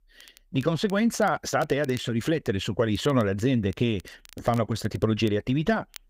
Di conseguenza, state adesso a riflettere su quali sono le aziende che fanno questa tipologia di attività,